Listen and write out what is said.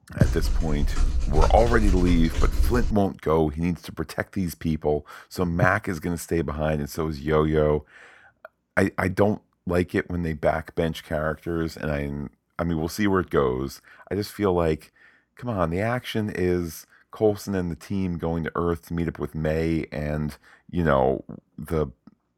at this point, we're all ready to leave, but Flint won't go. He needs to protect these people. So Mac is going to stay behind. And so is yo-yo. I, I don't like it when they backbench characters and I, I mean, we'll see where it goes. I just feel like, come on, the action is Colson and the team going to earth to meet up with may. And, you know, the